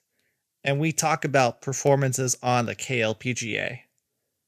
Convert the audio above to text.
and we talk about performances on the klpga